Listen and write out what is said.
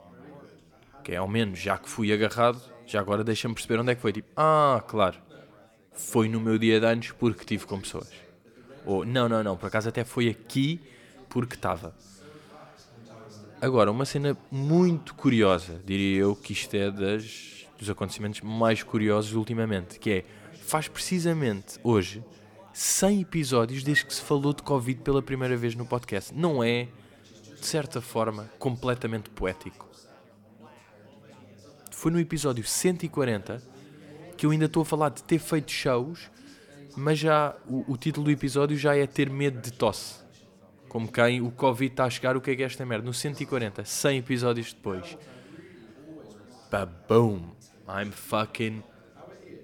Que okay, é ao menos, já que fui agarrado, já agora deixa-me perceber onde é que foi. Tipo, ah, claro, foi no meu dia de anos porque tive com pessoas. Ou, não, não, não, por acaso até foi aqui porque estava. Agora, uma cena muito curiosa, diria eu que isto é das, dos acontecimentos mais curiosos ultimamente, que é Faz precisamente hoje 100 episódios desde que se falou de Covid pela primeira vez no podcast. Não é, de certa forma, completamente poético. Foi no episódio 140 que eu ainda estou a falar de ter feito shows, mas já o, o título do episódio já é Ter Medo de Tosse. Como quem o Covid está a chegar, o que é esta merda? No 140, 100 episódios depois. Babum, I'm fucking